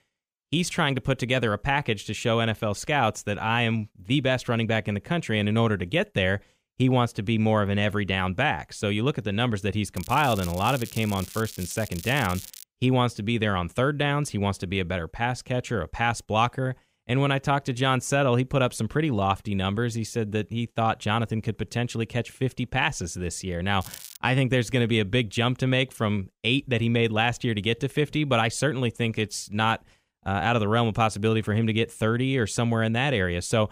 he's trying to put together a package to show NFL scouts that I am the best running back in the country, and in order to get there... He wants to be more of an every down back. So you look at the numbers that he's compiled, and a lot of it came on first and second down. He wants to be there on third downs. He wants to be a better pass catcher, a pass blocker. And when I talked to John Settle, he put up some pretty lofty numbers. He said that he thought Jonathan could potentially catch 50 passes this year. Now, I think there's going to be a big jump to make from eight that he made last year to get to 50, but I certainly think it's not. Uh, out of the realm of possibility for him to get thirty or somewhere in that area. So